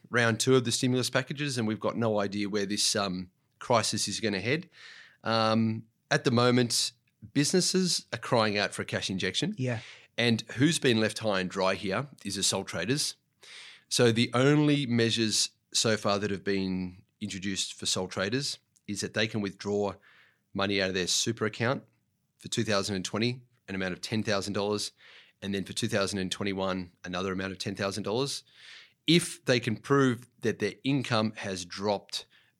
round two of the stimulus packages, and we've got no idea where this um, crisis is going to head. Um, at the moment, businesses are crying out for a cash injection. Yeah. And who's been left high and dry here is the sole traders. So the only measures. So far, that have been introduced for sole traders is that they can withdraw money out of their super account for 2020, an amount of $10,000, and then for 2021, another amount of $10,000 if they can prove that their income has dropped